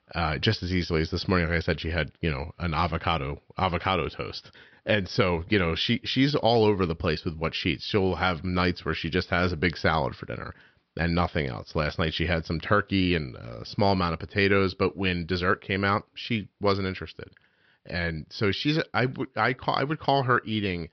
just as easily as this morning like i said she had you know an avocado avocado toast and so you know she, she's all over the place with what she eats she'll have nights where she just has a big salad for dinner and nothing else. Last night she had some turkey and a small amount of potatoes. But when dessert came out, she wasn't interested. And so she's—I would—I call—I would call her eating